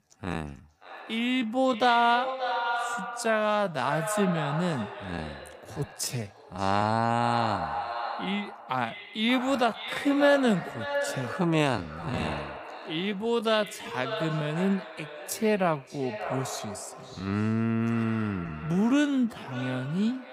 네. (1보다) 숫자가 낮으면은 네. 고체 아~, 일, 아 (1보다) 크면은 고체 크면. 네. (1보다) 작으면은 액체라고 볼수 있어요 음~ 물은 당연히